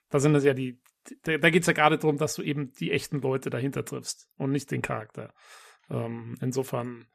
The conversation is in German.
da sind es ja die, die, da geht's ja gerade darum, dass du eben die echten Leute dahinter triffst und nicht den Charakter. Ähm, insofern